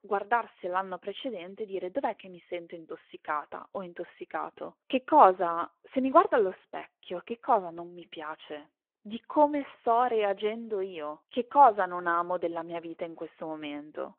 guardarsi l'anno precedente e dire dov'è che mi sento intossicata o intossicato. Che cosa, se mi guardo allo specchio, che cosa non mi piace, di come sto reagendo io, che cosa non amo della mia vita in questo momento.